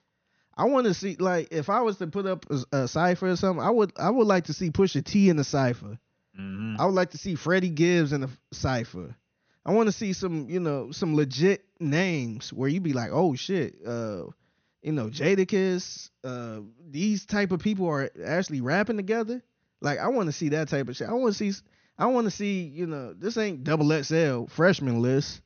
I want to see. Like, if I was to put up a, a cypher or something, I would. I would like to see push a T in the cypher. Mm-hmm. I would like to see Freddie Gibbs and the Cipher. I want to see some, you know, some legit names where you would be like, "Oh shit," uh, you know, Jadakiss. Uh, these type of people are actually rapping together. Like, I want to see that type of shit. I want to see. I want to see, you know, this ain't Double XL freshman list.